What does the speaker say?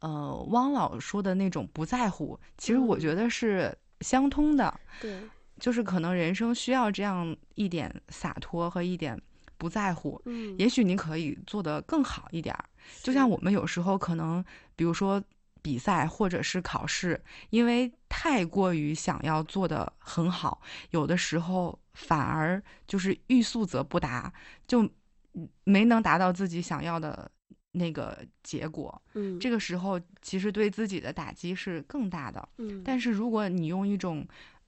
呃汪老说的那种不在乎，其实我觉得是相通的、嗯。就是可能人生需要这样一点洒脱和一点不在乎。嗯、也许你可以做的更好一点、嗯。就像我们有时候可能，比如说比赛或者是考试，因为太过于想要做的很好，有的时候反而就是欲速则不达，就没能达到自己想要的。那个结果、嗯，这个时候其实对自己的打击是更大的，嗯、但是如果你用一种，